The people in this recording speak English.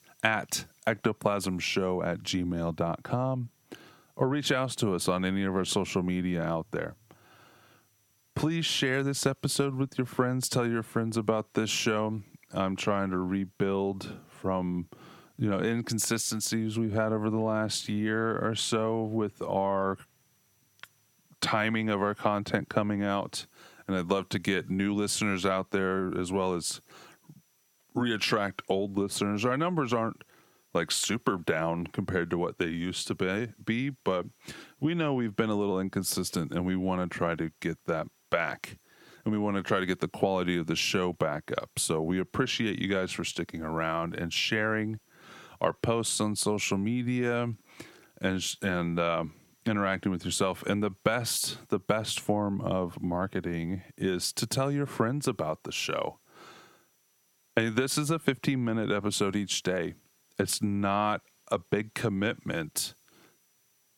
at ectoplasmshow at gmail.com or reach out to us on any of our social media out there please share this episode with your friends tell your friends about this show i'm trying to rebuild from you know inconsistencies we've had over the last year or so with our timing of our content coming out and i'd love to get new listeners out there as well as Re-attract old listeners. Our numbers aren't like super down compared to what they used to be, but we know we've been a little inconsistent, and we want to try to get that back, and we want to try to get the quality of the show back up. So we appreciate you guys for sticking around and sharing our posts on social media, and and uh, interacting with yourself. And the best the best form of marketing is to tell your friends about the show. I mean, this is a 15 minute episode each day. It's not a big commitment